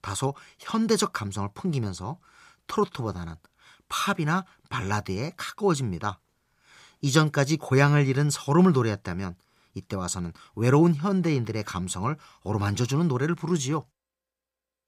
다소 현대적 감성을 풍기면서 트로트보다는 팝이나 발라드에 가까워집니다. 이전까지 고향을 잃은 서름을 노래했다면 이때와서는 외로운 현대인들의 감성을 어루만져주는 노래를 부르지요.